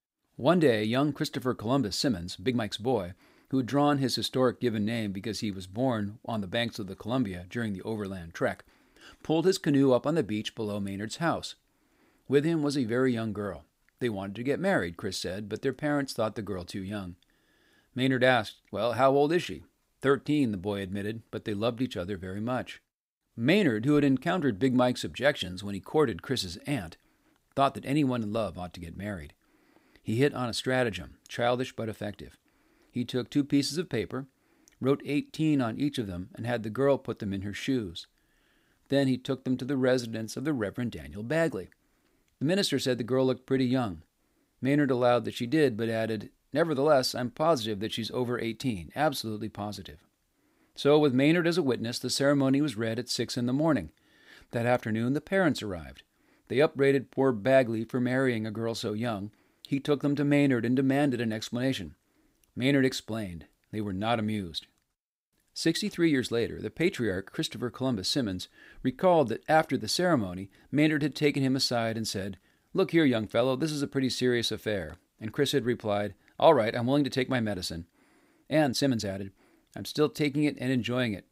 One day, young Christopher Columbus Simmons, Big Mike's boy, who had drawn his historic given name because he was born on the banks of the Columbia during the overland trek, pulled his canoe up on the beach below Maynard's house. With him was a very young girl. They wanted to get married, Chris said, but their parents thought the girl too young. Maynard asked, Well, how old is she? Thirteen, the boy admitted, but they loved each other very much. Maynard, who had encountered Big Mike's objections when he courted Chris's aunt, thought that anyone in love ought to get married. He hit on a stratagem, childish but effective. He took two pieces of paper, wrote eighteen on each of them, and had the girl put them in her shoes. Then he took them to the residence of the Reverend Daniel Bagley. The minister said the girl looked pretty young. Maynard allowed that she did, but added, Nevertheless, I'm positive that she's over eighteen, absolutely positive. So, with Maynard as a witness, the ceremony was read at six in the morning. That afternoon, the parents arrived. They upbraided poor Bagley for marrying a girl so young. He took them to Maynard and demanded an explanation. Maynard explained. They were not amused. Sixty three years later, the patriarch, Christopher Columbus Simmons, recalled that after the ceremony, Maynard had taken him aside and said, Look here, young fellow, this is a pretty serious affair. And Chris had replied, All right, I'm willing to take my medicine. And, Simmons added, I'm still taking it and enjoying it.